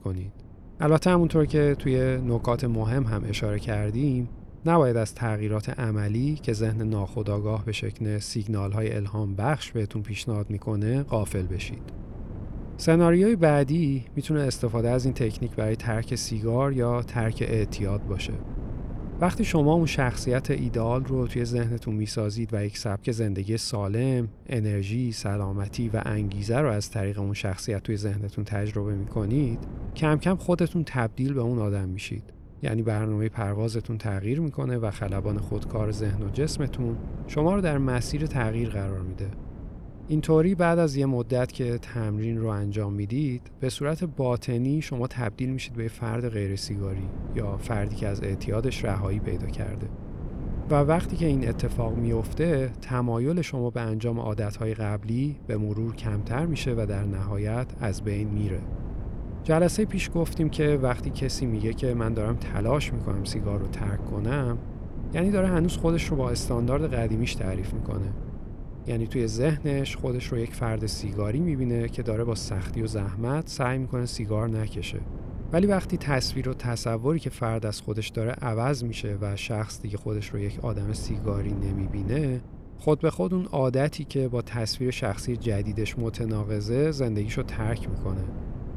کنید. البته همونطور که توی نکات مهم هم اشاره کردیم نباید از تغییرات عملی که ذهن ناخودآگاه به شکل سیگنال های الهام بخش بهتون پیشنهاد میکنه غافل بشید. سناریوی بعدی میتونه استفاده از این تکنیک برای ترک سیگار یا ترک اعتیاد باشه. وقتی شما اون شخصیت ایدال رو توی ذهنتون میسازید و یک سبک زندگی سالم، انرژی، سلامتی و انگیزه رو از طریق اون شخصیت توی ذهنتون تجربه میکنید، کم کم خودتون تبدیل به اون آدم میشید. یعنی برنامه پروازتون تغییر میکنه و خلبان خودکار ذهن و جسمتون شما رو در مسیر تغییر قرار میده. این اینطوری بعد از یه مدت که تمرین رو انجام میدید به صورت باطنی شما تبدیل میشید به فرد غیر سیگاری یا فردی که از اعتیادش رهایی پیدا کرده و وقتی که این اتفاق میفته تمایل شما به انجام عادتهای قبلی به مرور کمتر میشه و در نهایت از بین میره جلسه پیش گفتیم که وقتی کسی میگه که من دارم تلاش میکنم سیگار رو ترک کنم یعنی داره هنوز خودش رو با استاندارد قدیمیش تعریف میکنه یعنی توی ذهنش خودش رو یک فرد سیگاری میبینه که داره با سختی و زحمت سعی میکنه سیگار نکشه. ولی وقتی تصویر و تصوری که فرد از خودش داره عوض میشه و شخص دیگه خودش رو یک آدم سیگاری نمیبینه، خود به خود اون عادتی که با تصویر شخصی جدیدش متناقضه زندگیش رو ترک میکنه.